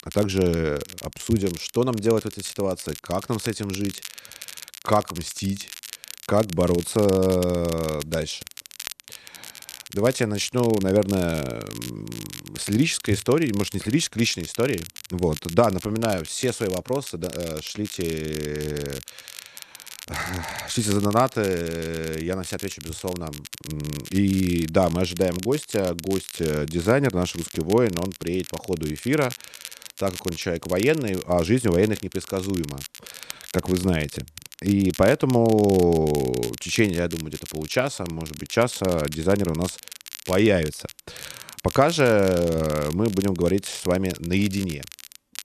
а также обсудим, что нам делать в этой ситуации, как нам с этим жить, как мстить, как бороться дальше. Давайте я начну, наверное, с лирической истории, может, не с лирической личной истории. Вот да, напоминаю все свои вопросы, да, шлите... шлите за донаты, я на все отвечу, безусловно. И да, мы ожидаем гостя. Гость дизайнер, наш русский воин, он приедет по ходу эфира, так как он человек военный, а жизнь у военных непредсказуема, как вы знаете. И поэтому в течение, я думаю, где-то полчаса, может быть, часа, дизайнеры у нас появятся. Пока же мы будем говорить с вами наедине.